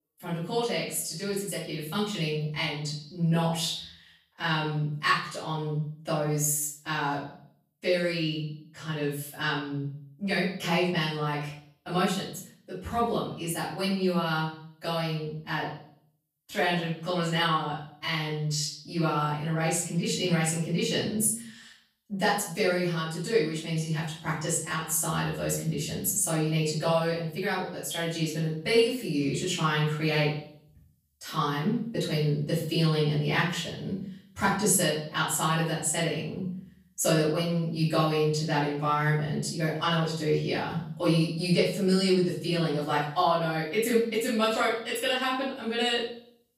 Frontal cortex to do its executive functioning and not um, act on those uh, very kind of um, you know caveman like emotions. The problem is that when you are going at 300 kilometers an hour and you are in a race condition in racing conditions, that's very hard to do. Which means you have to practice outside of those conditions. So you need to go and figure out what that strategy is going to be for you to try and create time between the feeling and the action practice it outside of that setting so that when you go into that environment you go I know what to do here or you you get familiar with the feeling of like oh no it's in, it's in my throat it's going to happen i'm going to